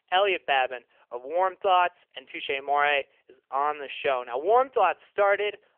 Elliot Babin of Warm Thoughts and Touche More is on the show. Now, Warm Thoughts started